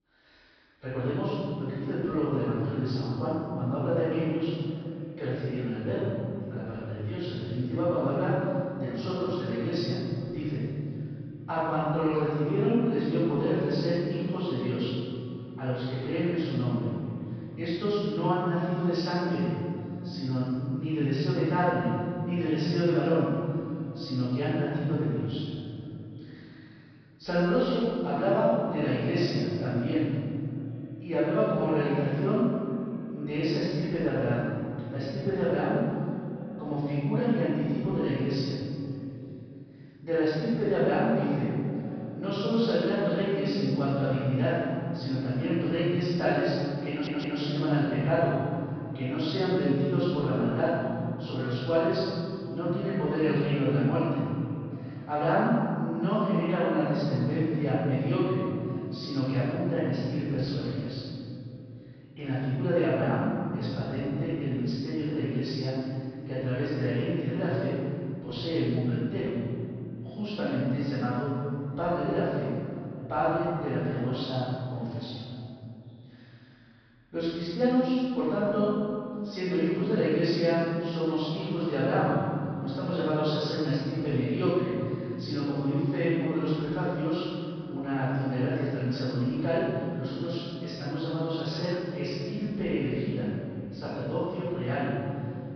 Recordemos lo que dice el prólogo del Evangelio de San Juan cuando habla de aquellos que recibieron el Verbo a la palabra de Dios en definitiva cuando habla de nosotros de la iglesia dice a cuanto lo recibieron les dio poder de ser hijos de Dios a los que creen en su nombre estos no han nacido de sangre sino ni de deseo de carne ni de deseo de varón sino que han nacido de Dios San Ambrosio hablaba de la iglesia también y hablaba como realización de esa estirpe de Abraham la estirpe de Abraham como figura y anticipo de la iglesia. De la estirpe de Abraham dice: No sólo saldrán reyes en cuanto a dignidad, sino también reyes tales que no sirvan al pecado, que no sean vencidos por la maldad, sobre los cuales no tiene poder el reino de la muerte. Abraham no genera una descendencia mediocre, sino que abunda en estirpes regias. En la figura de Abraham es patente el misterio de la iglesia que a través de la herencia de la fe posee el mundo entero. Justamente es llamado Padre de la Fe, Padre de la Piadosa Confesión. Los cristianos, por tanto, siendo hijos de la Iglesia, somos hijos de Abraham. No estamos llamados a ser una estirpe mediocre, sino como dice uno de los prefacios, una acción de gracias de la Misa Dominical, nosotros estamos llamados a ser estirpe elegida, sacerdocio real